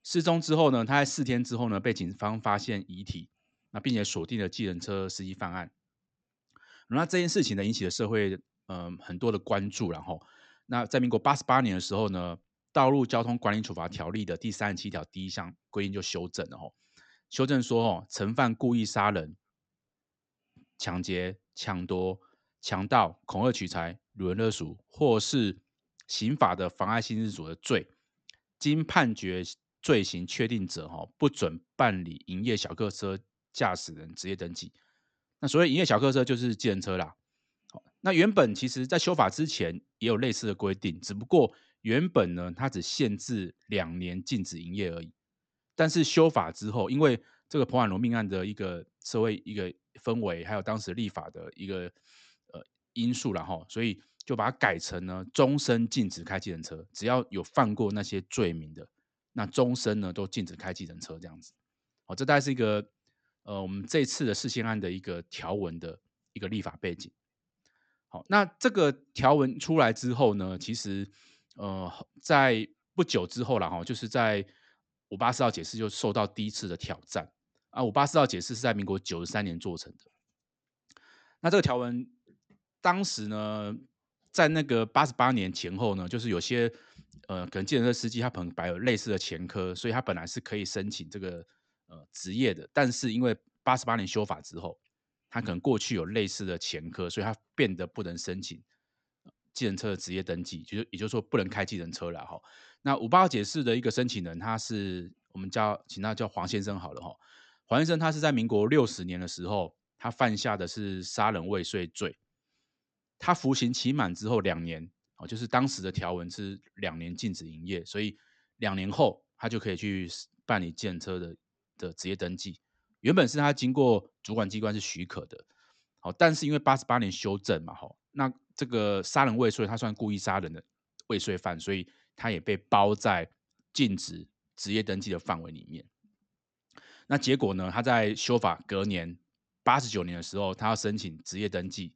失踪之后呢，他在四天之后呢，被警方发现遗体，那并且锁定了计程车司机犯案。那这件事情呢，引起了社会嗯、呃、很多的关注。然后，那在民国八十八年的时候呢，道路交通管理处罚条例的第三十七条第一项规定就修正了哦，修正说哦，曾犯故意杀人、抢劫、抢夺。强盗恐吓取财、辱人勒赎，或是刑法的妨碍刑事组的罪，经判决罪行确定者，哈，不准办理营业小客车驾驶人职业登记。那所以营业小客车，就是计程车啦。那原本其实，在修法之前也有类似的规定，只不过原本呢，它只限制两年禁止营业而已。但是修法之后，因为这个彭婉罗命案的一个社会一个氛围，还有当时立法的一个。因素然哈，所以就把它改成呢，终身禁止开机器车。只要有犯过那些罪名的，那终身呢都禁止开机器车这样子。好，这大概是一个呃，我们这次的试宪案的一个条文的一个立法背景。好，那这个条文出来之后呢，其实呃，在不久之后了哈，就是在五八四号解释就受到第一次的挑战啊。五八四号解释是在民国九十三年做成的，那这个条文。当时呢，在那个八十八年前后呢，就是有些呃，可能智能车司机他可能有类似的前科，所以他本来是可以申请这个呃职业的，但是因为八十八年修法之后，他可能过去有类似的前科，所以他变得不能申请智能车的职业登记，就是也就是说不能开智能车了哈。那五八号解释的一个申请人，他是我们叫请他叫黄先生好了哈，黄先生他是在民国六十年的时候，他犯下的是杀人未遂罪。他服刑期满之后两年，哦，就是当时的条文是两年禁止营业，所以两年后他就可以去办理建车的的职业登记。原本是他经过主管机关是许可的，哦，但是因为八十八年修正嘛，哈，那这个杀人未遂，他算故意杀人的未遂犯，所以他也被包在禁止职业登记的范围里面。那结果呢？他在修法隔年八十九年的时候，他要申请职业登记。